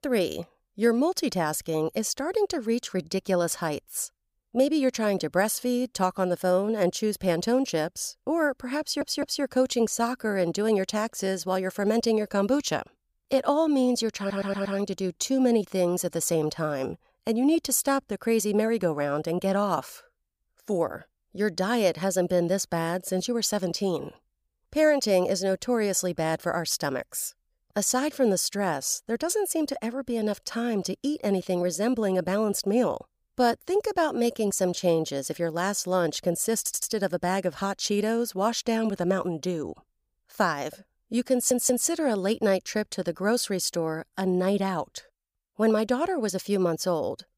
three your multitasking is starting to reach ridiculous heights maybe you're trying to breastfeed talk on the phone and choose pantone chips or perhaps you're coaching soccer and doing your taxes while you're fermenting your kombucha it all means you're trying to do too many things at the same time, and you need to stop the crazy merry go round and get off. 4. Your diet hasn't been this bad since you were 17. Parenting is notoriously bad for our stomachs. Aside from the stress, there doesn't seem to ever be enough time to eat anything resembling a balanced meal. But think about making some changes if your last lunch consisted of a bag of hot Cheetos washed down with a mountain dew. 5. You consider a late night trip to the grocery store a night out. When my daughter was a few months old,